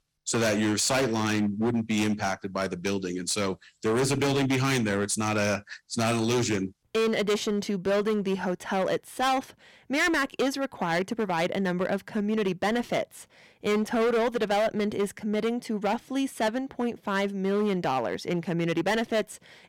so that your sight line wouldn't be impacted by the building, and so there is a building behind there. It's not a, it's not an illusion. In addition to building the hotel itself, Merrimack is required to provide a number of community benefits. In total, the development is committing to roughly $7.5 million in community benefits,